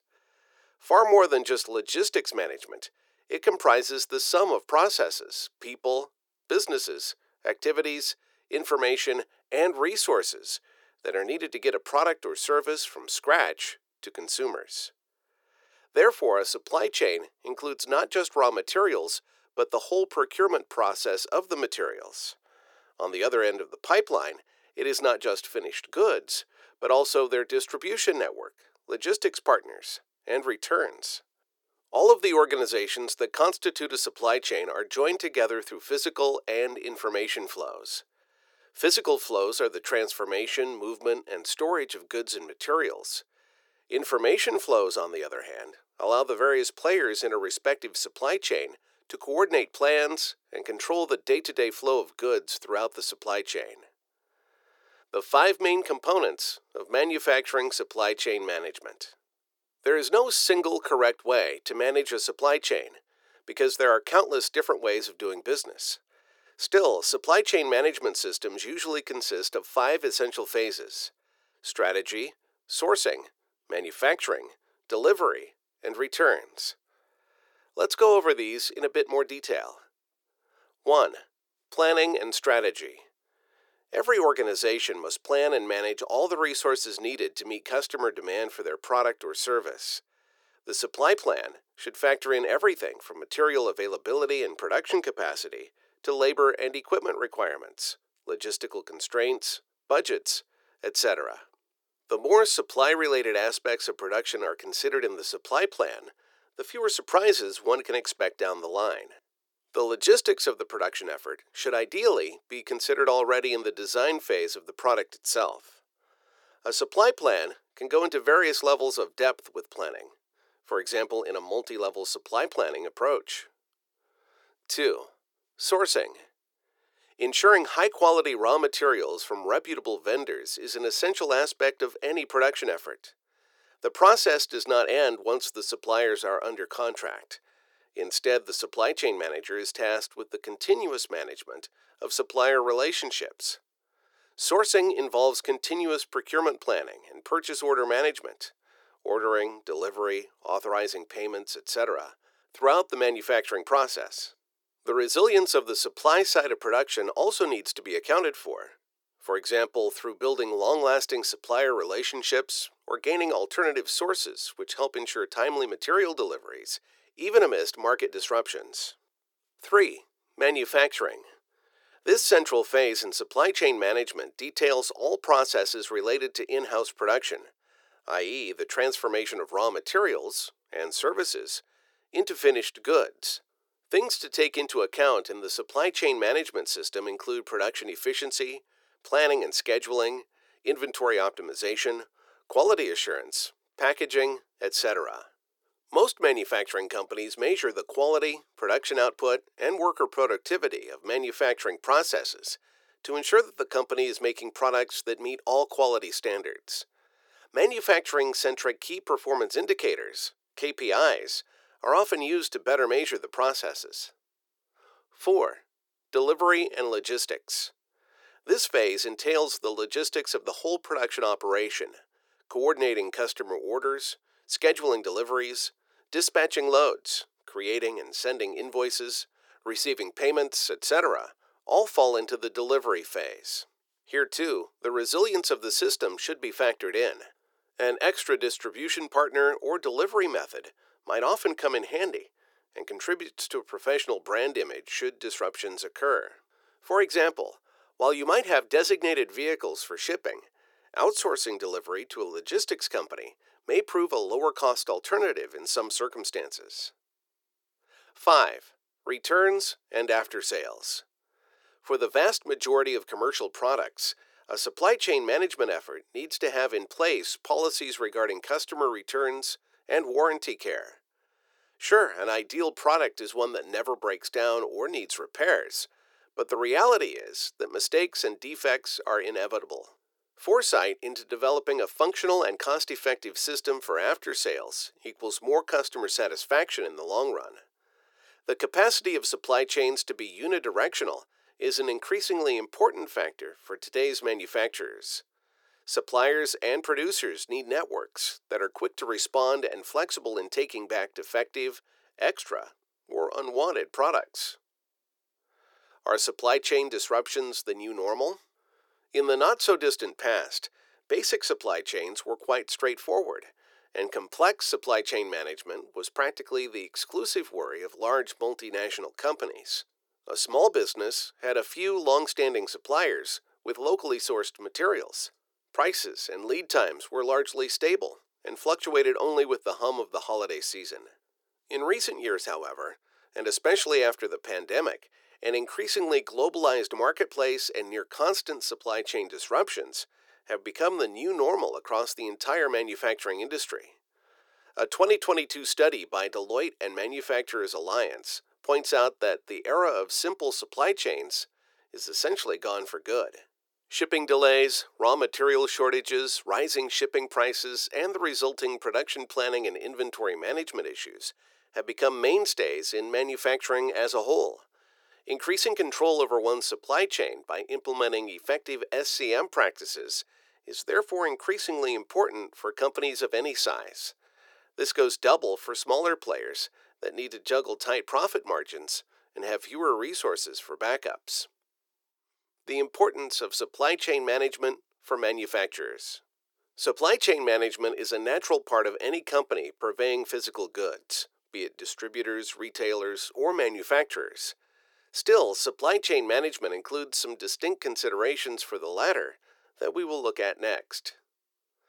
Far more than just logistics management, it comprises the sum of processes, people, businesses, activities, information, and resources that are needed to get a product or service from scratch to consumers. Therefore, a supply chain includes not just raw materials, but the whole procurement process of the materials. On the other end of the pipeline, it is not just finished goods, but also their distribution network, logistics partners, and returns. All of the organizations that constitute a supply chain are joined together through physical and information flows. Physical flows are the transformation, movement, and storage of goods and materials. Information flows, on the other hand, allow the various players in a respective supply chain. To coordinate plans and control the day to day flow of goods throughout the supply chain. The five main components of manufacturing supply chain management. There is no single correct way to manage a supply chain because there are countless different ways of doing business. Still, supply chain management systems usually consist of five essential phases strategy, sourcing, manufacturing, delivery, and returns. Let's go over these in a bit more detail. 1. Planning and Strategy Every organization must plan and manage all the resources needed to meet customer demand for their product or service. The supply plan should factor in everything from material availability and production capacity to labor and equipment requirements, logistical constraints, budgets, etc. The more supply related aspects of production are considered in the supply plan, the fewer surprises one can expect down the line. The logistics of the production effort should ideally be considered already in the design phase of the product itself. A supply plan can go into various levels of depth with planning, for example, in a multi level supply planning approach. 2. Sourcing. Ensuring high quality raw materials from reputable vendors is an essential aspect of any production effort. The process does not end once the suppliers are under contract. Instead, the supply chain manager is tasked with the continuous management of supplier relationships. Sourcing involves continuous procurement planning and purchase order management, ordering, delivery, authorizing payments, etc., throughout the manufacturing process. The resilience of the supply side of production also needs to be accounted for, for example, through building long lasting supplier relationships. Or gaining alternative sources which help ensure timely material deliveries, even amidst market disruptions. 3. Manufacturing. This central phase in supply chain management details all processes related to in house production, i.e., the transformation of raw materials and services into finished goods. Things to take into account in the supply chain management system include production efficiency, planning and scheduling, inventory optimization. Quality assurance, packaging, etc. Most manufacturing companies measure the quality, production output, and worker productivity of manufacturing processes to ensure that the company is making products that meet all quality standards. Manufacturing centric key performance indicators, KPIs, are often used to better measure the processes. 4. Delivery and Logistics This phase entails the logistics of the whole production operation. Coordinating customer orders, scheduling deliveries, dispatching loads, creating and sending invoices, receiving payments, etc., all fall into the delivery phase. Here, too, the resilience of the system should be factored in. An extra distribution partner or delivery method might often come in handy and contributes to a professional brand image should disruptions occur. For example, while you might have designated vehicles for shipping, Outsourcing delivery to a logistics company may prove a lower cost alternative in some circumstances. 5. Returns and After Sales For the vast majority of commercial products, a supply chain management effort needs to have in place policies regarding customer returns and warranty care. Sure, an ideal product is one that never breaks down or needs repairs, but the reality is that mistakes and defects are inevitable. Foresight into developing a functional and cost effective system for after sales equals more customer satisfaction in the long run. The capacity of supply chains to be unidirectional is an increasingly important factor for today's manufacturers. Suppliers and producers need networks that are quick to respond and flexible in taking back defective, extra, or unwanted products. Are supply chain disruptions the new normal? In the not-so-distant past, basic supply chains were quite straightforward, and complex supply chain management was practically the exclusive worry of large multinational companies. A small business had a few long-standing suppliers with locally sourced materials. Prices and lead times were largely stable and fluctuated only with the hum of the holiday season. In recent years, however, and especially after the pandemic, an increasingly globalized marketplace and near constant supply chain disruptions have become the new normal across the entire manufacturing industry. A 2022 study by Deloitte and Manufacturers Alliance points out that the era of simple supply chains is essentially gone for good. Shipping delays, raw material shortages, rising shipping prices, and the resulting production planning and inventory management issues have become mainstays in manufacturing as a whole. Increasing control over one's supply chain by implementing effective SCM practices is therefore increasingly important for companies of any size. This goes double for smaller players that need to juggle tight profit margins and have fewer resources for backups. The importance of supply chain management for manufacturers Supply chain management is a natural part of any company purveying physical goods, be it distributors, retailers, or manufacturers. Still, supply chain management includes some distinct considerations for the latter that we will look at next.